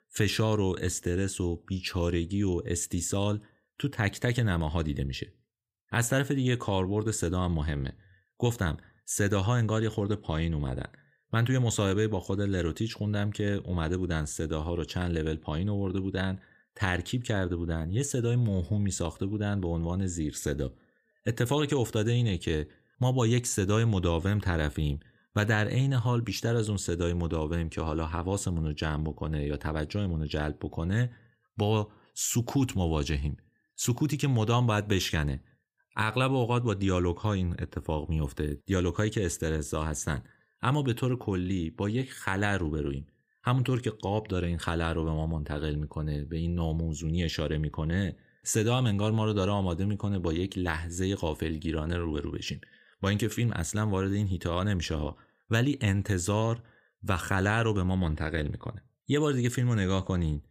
فشار و استرس و بیچارگی و استیصال تو تک تک نماها دیده میشه. از طرف دیگه کاربرد صدا هم مهمه. گفتم صداها انگار خورده پایین اومدن. من توی مصاحبه با خود لروتیچ خوندم که اومده بودن صداها رو چند لول پایین آورده بودن ترکیب کرده بودن یه صدای موهومی ساخته بودن به عنوان زیر صدا اتفاقی که افتاده اینه که ما با یک صدای مداوم طرفیم و در عین حال بیشتر از اون صدای مداوم که حالا حواسمون رو جمع بکنه یا توجهمون رو جلب بکنه با سکوت مواجهیم سکوتی که مدام باید بشکنه اغلب اوقات با دیالوگ ها این اتفاق میفته دیالوگ‌هایی که استرس هستند. اما به طور کلی با یک خلع روبرویم همونطور که قاب داره این خلع رو به ما منتقل میکنه به این ناموزونی اشاره میکنه صدا هم انگار ما رو داره آماده میکنه با یک لحظه قافلگیرانه روبرو بشیم با اینکه فیلم اصلا وارد این هیتاها نمیشه ها ولی انتظار و خلع رو به ما منتقل میکنه یه بار دیگه فیلم رو نگاه کنین